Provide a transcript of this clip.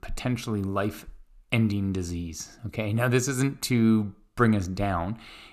potentially life-ending disease. Okay, now this isn't to bring us down;